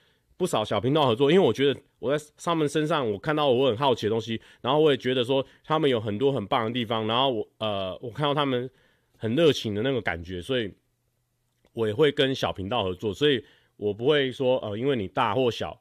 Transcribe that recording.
不少小频道合作，因为我觉得我在他们身上，我看到我很好奇的东西，然后我也觉得说他们有很多很棒的地方，然后我呃，我看到他们很热情的那个感觉，所以我也会跟小频道合作。所以我不会说呃，因为你大或小